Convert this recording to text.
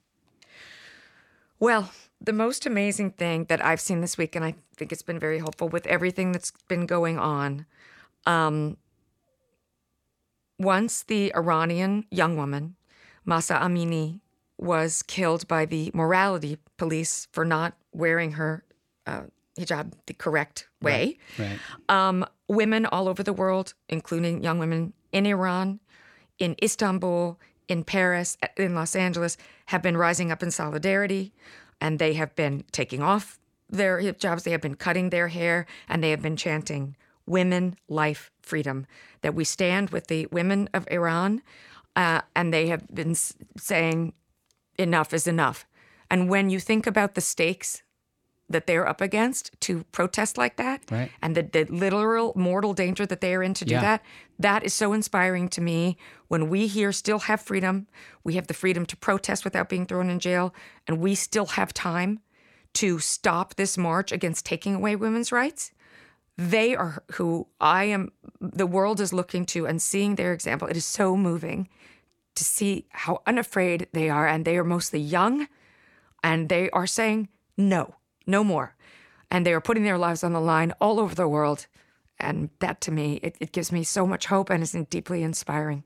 well, the most amazing thing that I've seen this week, and I think it's been very hopeful with everything that's been going on um, once the Iranian young woman, Masa Amini, was killed by the morality police for not wearing her uh, hijab the correct way Right, right. um women all over the world, including young women in iran, in istanbul, in paris, in los angeles, have been rising up in solidarity, and they have been taking off their jobs, they have been cutting their hair, and they have been chanting, women, life, freedom, that we stand with the women of iran, uh, and they have been saying, enough is enough. and when you think about the stakes, that they're up against to protest like that. Right. And the, the literal mortal danger that they are in to do yeah. that. That is so inspiring to me when we here still have freedom. We have the freedom to protest without being thrown in jail. And we still have time to stop this march against taking away women's rights. They are who I am, the world is looking to and seeing their example. It is so moving to see how unafraid they are. And they are mostly young and they are saying no. No more, and they are putting their lives on the line all over the world, and that to me it, it gives me so much hope and is deeply inspiring.